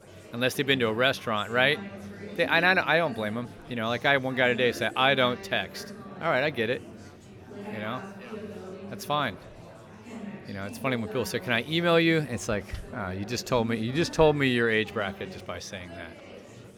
unless they've been to a restaurant, right? They, and I don't blame them. You know, like I had one guy today say, I don't text. All right, I get it. You know, yeah. that's fine. You know, it's funny when people say, "Can I email you?" It's like uh, you just told me you just told me your age bracket just by saying that.